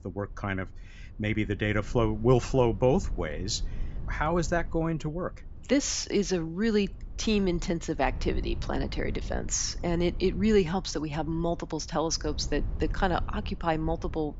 the work kind of maybe the data flow will flow both ways how is that going to work this is a really team intensive activity planetary defense and it, it really helps that we have multiple telescopes that that kind of occupy multiple